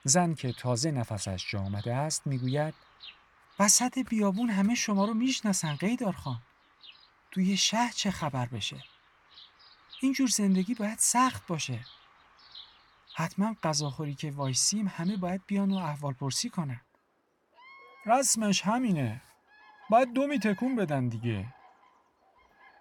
زن که تازه نفسش جا آمده است میگوید وسط بیابون همه شما رو میشناسن قیدار خان. توی شهر چه خبر بشه؟ اینجور زندگی باید سخت باشه. حتما قضاخوری که وایسیم همه باید بیان و احوال پرسی کنند. رسمش همینه. باید دو می تکون بدن دیگه.